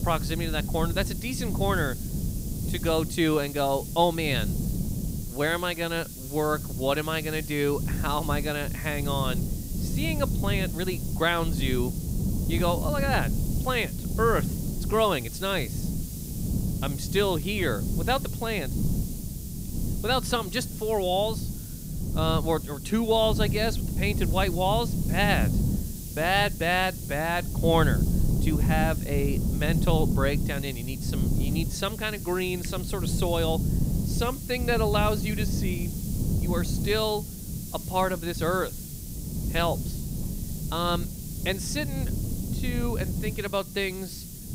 proximity to that corner that's a decent corner to go to and go, oh man, where am I gonna work? What am I gonna do? How am I gonna hang on? Seeing a plant really grounds you. You go, oh, look at that plant, earth, it's growing, it's nice. I'm still here. Without the plant, without something, just four walls, uh, or, or two walls, I guess, with the painted white walls, bad, bad, bad, bad, bad corner to have a mental breakdown in you need some you need some kind of green some sort of soil something that allows you to see you are still a part of this earth helps um, and sitting to and thinking about things